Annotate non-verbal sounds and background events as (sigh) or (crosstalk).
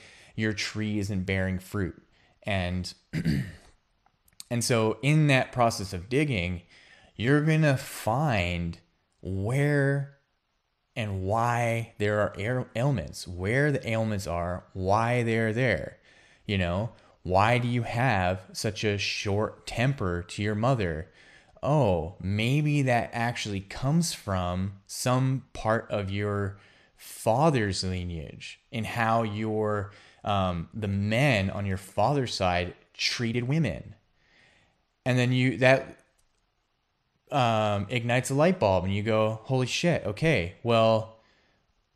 your tree isn't bearing fruit. And (clears throat) and so in that process of digging, you're going to find where and why there are ailments where the ailments are why they're there you know why do you have such a short temper to your mother oh maybe that actually comes from some part of your father's lineage and how your um the men on your father's side treated women and then you that um ignites a light bulb and you go holy shit okay well